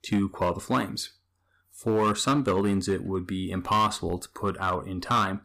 to quell the flames. For some buildings, it would be impossible to put out in time,